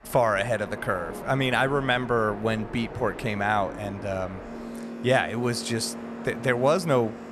far ahead of the curve. I mean, I remember when Beatport came out and um yeah, it was just th- there was no